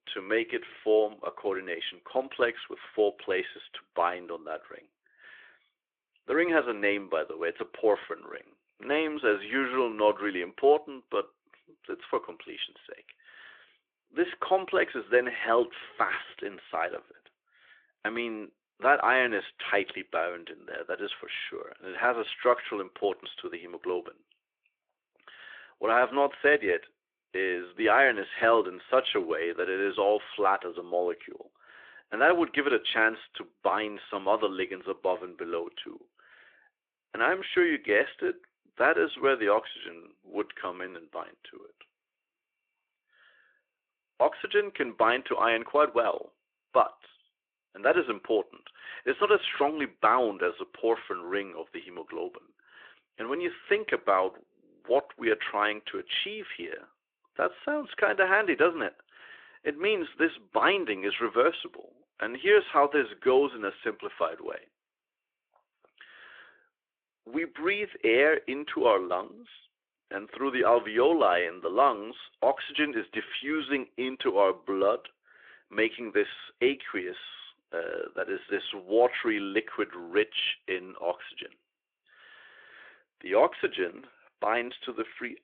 to make it form a coordination complex with four places to bind on that ring. The ring has a name, by the way, it's a porphyrin ring. Names, as usual, not really important, but it's for completion's sake. This complex is then held fast inside of it. I mean, that iron is tightly bound in there, that is for sure, and it has a structural importance to the hemoglobin. What I have not said yet is the iron is held in such a way that it is all flat as a molecule, and that would give it a chance to bind some other ligands above and below too. And I'm sure you guessed it, that is where the oxygen would come in and bind to it. Oxygen can bind to iron quite well, but, and that is important, it's not as strongly bound as the porphyrin ring of the hemoglobin. And when you think about what we are trying to achieve here, that sounds kind of handy, doesn't it? It means this binding is reversible. And here's how this goes in a simplified way We breathe air into our lungs, and through the alveoli in the lungs, oxygen is diffusing into our blood, making this aqueous, uh, that is, this watery liquid rich in oxygen. The oxygen binds to the free